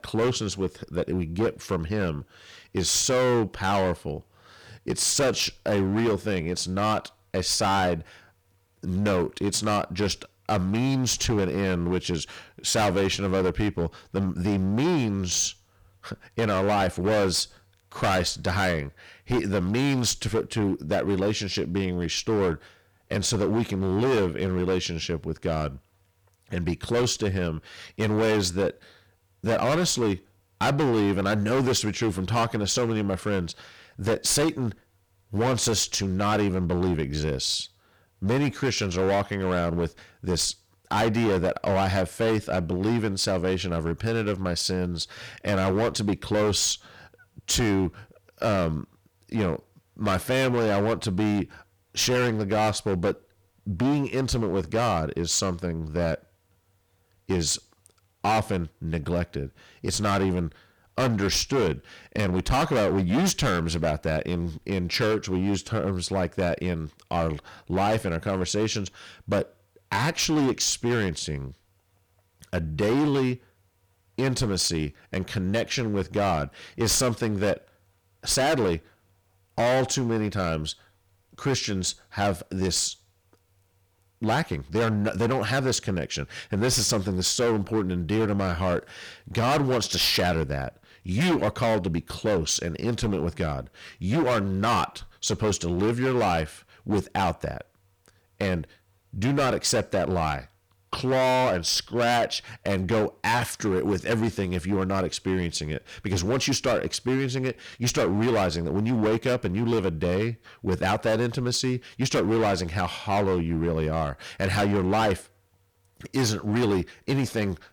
closeness with that we get from him is so powerful it's such a real thing it's not a side note it's not just a means to an end which is salvation of other people the, the means in our life was christ dying he, the means to, to that relationship being restored and so that we can live in relationship with god and be close to him in ways that that honestly I believe and I know this to be true from talking to so many of my friends that Satan wants us to not even believe exists. Many Christians are walking around with this idea that, oh, I have faith, I believe in salvation, I've repented of my sins, and I want to be close to um, you know, my family, I want to be sharing the gospel, but being intimate with God is something that is often neglected. It's not even understood. And we talk about it. We use terms about that in in church, we use terms like that in our life and our conversations, but actually experiencing a daily intimacy and connection with God is something that sadly all too many times Christians have this lacking they are no, they don't have this connection and this is something that's so important and dear to my heart god wants to shatter that you are called to be close and intimate with god you are not supposed to live your life without that and do not accept that lie claw and scratch and go after it with everything if you are not experiencing it because once you start experiencing it you start realizing that when you wake up and you live a day without that intimacy you start realizing how hollow you really are and how your life isn't really anything